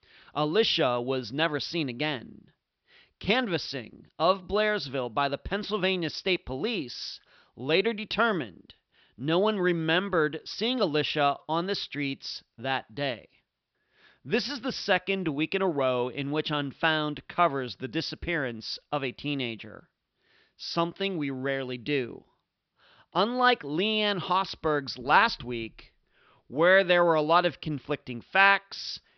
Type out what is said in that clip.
Alicia was never seen again. Canvassing of Blairsville by the Pennsylvania State Police later determined. No one remembered seeing Alicia on the streets that day. This is the second week in a row in which Unfound covers the disappearance of a teenager, something we rarely do. Unlike Leanne Hosberg's last week, where there were a lot of conflicting facts